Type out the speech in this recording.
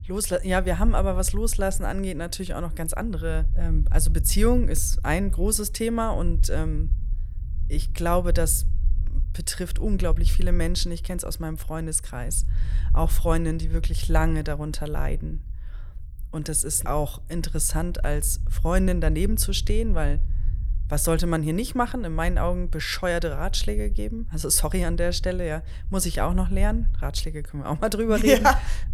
Loslassen, ja, wir haben aber was loslassen angeht natürlich auch noch ganz andere. Also Beziehung ist ein großes Thema und ähm ich glaube, das betrifft unglaublich viele Menschen. Ich kenne es aus meinem Freundeskreis. Auch Freundinnen, die wirklich lange darunter leiden. Und es ist auch interessant, als Freundin daneben zu stehen, weil was sollte man hier nicht machen? In meinen Augen bescheuerte Ratschläge geben. Also, sorry an der Stelle, ja, muss ich auch noch lernen. Ratschläge können wir auch mal drüber reden. Ja.